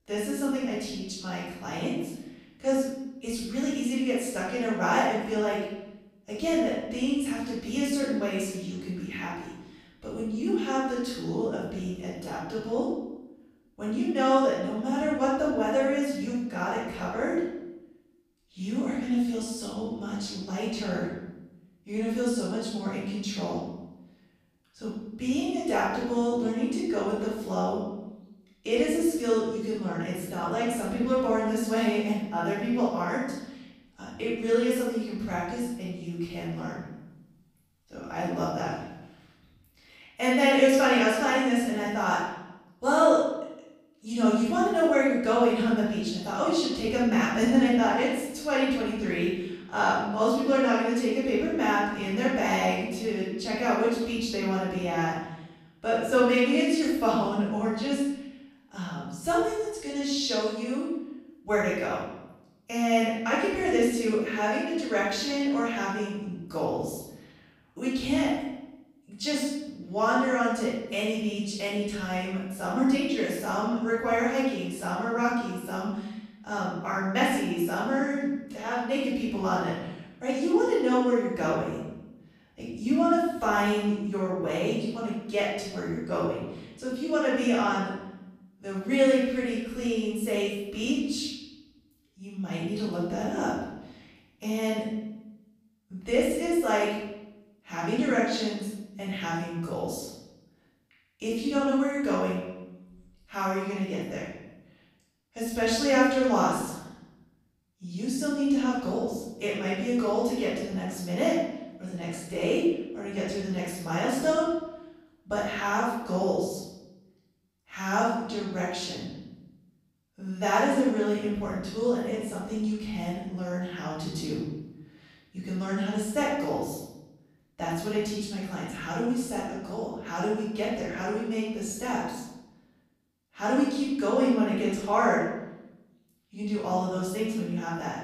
This is something I teach my clients because it's really easy to get stuck in a rut and feel like, again, that things have to be a certain way so you can be happy. But when you have the tool of being adaptable, when you know that no matter what the weather is, you've got it covered. You are going to feel so much lighter. You're going to feel so much more in control. So, being adaptable, learning to go with the flow, it is a skill you can learn. It's not like some people are born this way and other people aren't. Uh, it really is something you can practice and you can learn. So, I love that. And then it was funny, I was planning this and I thought, well, you know, you'd want to know where you're going on the beach. And I thought, oh, you should take a map. And then I thought, it's 2023. Uh, most people are not going to take a paper map in their bag to check out which beach they want to be at. But so maybe it's your phone or just um, something that's going to show you where to go. And I compare this to having a direction or having goals. We can't. Just wander onto any beach anytime. Some are dangerous, some require hiking, some are rocky, some um, are messy, some are have naked people on it, right? You want to know where you're going, like, you want to find your way, you want to get to where you're going. So, if you want to be on the really pretty, clean, safe beach, you might need to look that up. And this is like having directions. And having goals. If you don't know where you're going, how are you gonna get there? Especially after loss, you still need to have goals. It might be a goal to get to the next minute or the next day or to get through the next milestone, but have goals, have direction. That is a really important tool and it's something you can learn how to do. You can learn how to set goals. That's what I teach my clients. How do we set a goal? How do we get there? How do we make the steps? How do we keep going when it gets hard? You can do all of those things when you have that